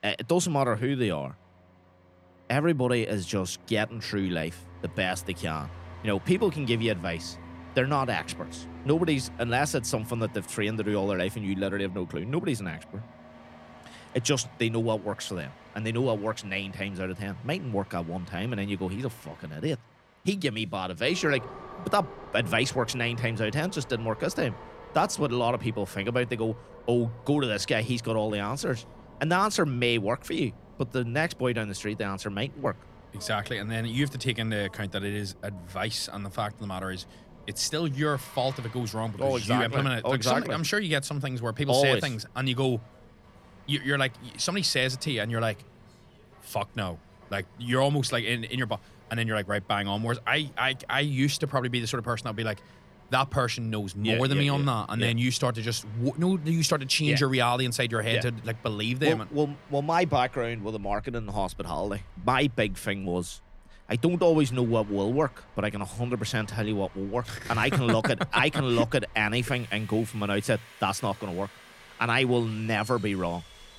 it doesn't matter who they are, everybody is just getting through life the best they can. You know, people can give you advice. They're not experts. Nobody's, unless it's something that they've trained to do all their life and you literally have no clue, nobody's an expert. It just, they know what works for them. And they know what works nine times out of ten. Mightn't work at one time. And then you go, he's a fucking idiot. He give me bad advice. You're like, but that advice works nine times out of ten. Just didn't work this time. That's what a lot of people think about. They go, oh, go to this guy. He's got all the answers. And the answer may work for you, but the next boy down the street, the answer might work. Exactly. And then you have to take into account that it is advice. And the fact of the matter is, it's still your fault if it goes wrong because oh, exactly. you implement it. Oh, like exactly. Some, I'm sure you get some things where people Always. say things, and you go, you're like, somebody says it to you, and you're like, fuck no. Like you're almost like in, in your but, and then you're like right bang onwards. I, I I used to probably be the sort of person that would be like, that person knows more yeah, than yeah, me yeah, on that, and yeah. then you start to just you no, know, you start to change yeah. your reality inside your head yeah. to like believe them. Well, and- well, well, my background with the marketing and the hospitality. My big thing was, I don't always know what will work, but I can 100 percent tell you what will work, and I can look at I can look at anything and go from an outset that's not going to work, and I will never be wrong.